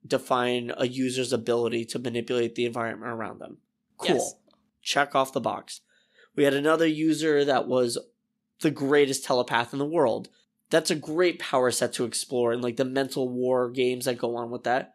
define a user's ability to manipulate the environment around them. Cool. Yes. Check off the box. We had another user that was the greatest telepath in the world. That's a great power set to explore and like the mental war games that go on with that.